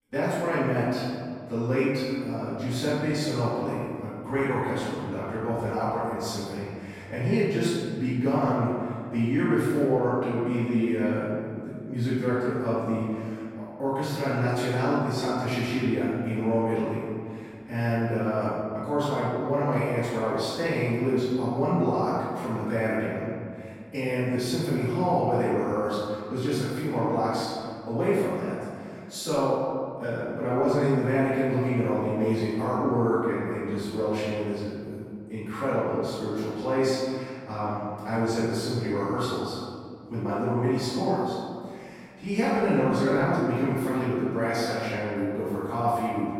that's where i met. The late uh, Giuseppe Sinopoli, a great orchestral conductor, both in opera and symphony, and he had just begun the year before to be the, uh, the music director of the Orchestra Nazionale di Santa Cecilia in Rome, Italy. And uh, of course, my one of my aunts where I was staying lives uh, one block from the Vatican, and the symphony hall where they rehearsed was just a few more blocks away from that. So. Uh, when I wasn't in the Vatican looking at all the amazing artwork and, and just relishing in this incredible spiritual place, um, I was at the symphony rehearsals with my little mini scores. He happened to notice, and I was becoming friendly with the brass section. We would go for coffee. We'd